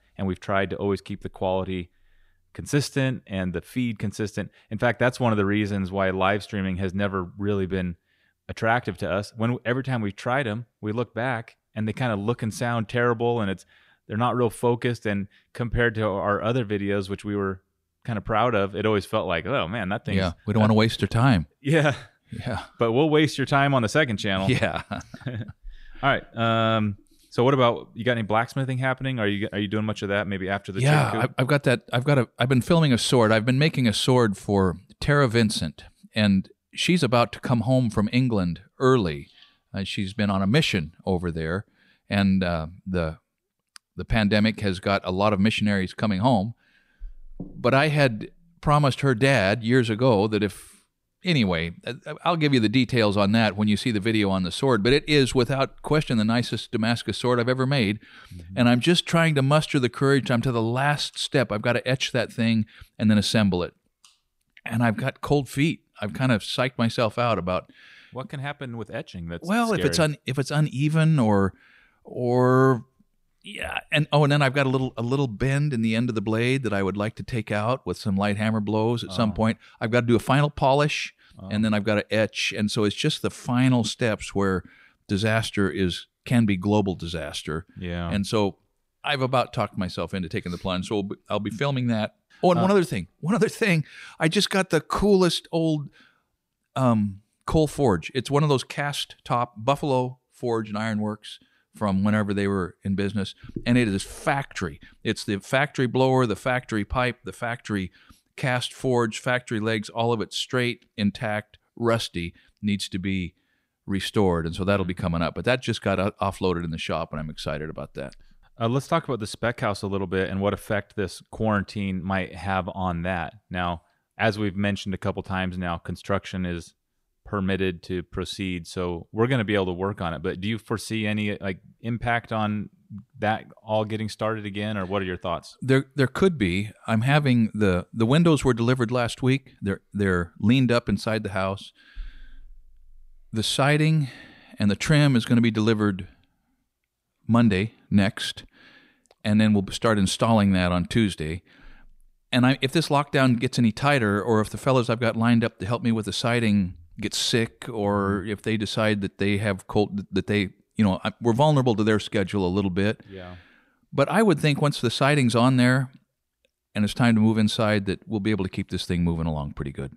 and we've tried to always keep the quality consistent and the feed consistent. In fact, that's one of the reasons why live streaming has never really been. Attractive to us. When every time we tried them, we look back and they kind of look and sound terrible, and it's they're not real focused. And compared to our other videos, which we were kind of proud of, it always felt like, oh man, that thing. Yeah. Is, we don't uh, want to waste your time. Yeah. Yeah. But we'll waste your time on the second channel. Yeah. All right. Um. So what about you? Got any blacksmithing happening? Are you are you doing much of that? Maybe after the yeah, trick? I've got that. I've got a. I've been filming a sword. I've been making a sword for Tara Vincent and. She's about to come home from England early. Uh, she's been on a mission over there, and uh, the, the pandemic has got a lot of missionaries coming home. But I had promised her dad years ago that if, anyway, I'll give you the details on that when you see the video on the sword. But it is, without question, the nicest Damascus sword I've ever made. Mm-hmm. And I'm just trying to muster the courage. I'm to the last step. I've got to etch that thing and then assemble it. And I've got cold feet. I've kind of psyched myself out about what can happen with etching that's Well scary? if it's un if it's uneven or or Yeah. And oh and then I've got a little a little bend in the end of the blade that I would like to take out with some light hammer blows at uh-huh. some point. I've got to do a final polish uh-huh. and then I've got to etch. And so it's just the final steps where disaster is can be global disaster. Yeah. And so I've about talked myself into taking the plunge, so I'll be filming that. Oh, and one uh, other thing, one other thing. I just got the coolest old um, coal forge. It's one of those cast top Buffalo Forge and Ironworks from whenever they were in business. And it is factory. It's the factory blower, the factory pipe, the factory cast forge, factory legs, all of it straight, intact, rusty, needs to be restored. And so that'll be coming up. But that just got offloaded in the shop, and I'm excited about that. Uh, let's talk about the spec house a little bit and what effect this quarantine might have on that. Now, as we've mentioned a couple times now, construction is permitted to proceed, so we're going to be able to work on it. But do you foresee any like impact on that all getting started again, or what are your thoughts? There, there could be. I'm having the the windows were delivered last week. They're they're leaned up inside the house. The siding and the trim is going to be delivered. Monday next and then we'll start installing that on Tuesday. And I, if this lockdown gets any tighter or if the fellows I've got lined up to help me with the siding get sick or if they decide that they have cold that they, you know, we're vulnerable to their schedule a little bit. Yeah. But I would think once the siding's on there and it's time to move inside that we'll be able to keep this thing moving along pretty good.